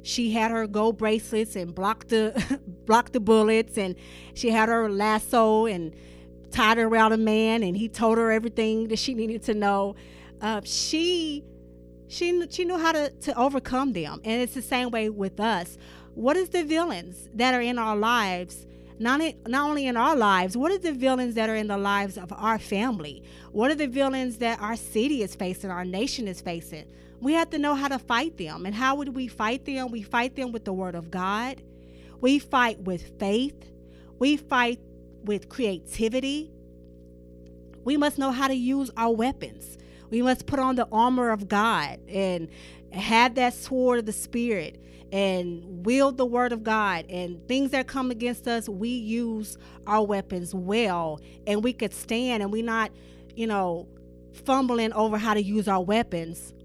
she had her gold bracelets and blocked the blocked the bullets and she had her lasso and tied her around a man and he told her everything that she needed to know. Uh, she, she, she knew how to, to overcome them. And it's the same way with us. What is the villains that are in our lives? Not, in, not only in our lives, what are the villains that are in the lives of our family? What are the villains that our city is facing? Our nation is facing? We have to know how to fight them. And how would we fight them? We fight them with the word of God. We fight with faith. We fight with creativity, we must know how to use our weapons. We must put on the armor of God and have that sword of the Spirit and wield the Word of God. And things that come against us, we use our weapons well, and we could stand. And we're not, you know, fumbling over how to use our weapons.